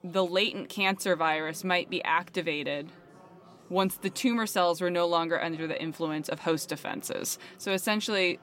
the latent cancer virus might be activated once the tumor cells were no longer under the influence of host defenses so essentially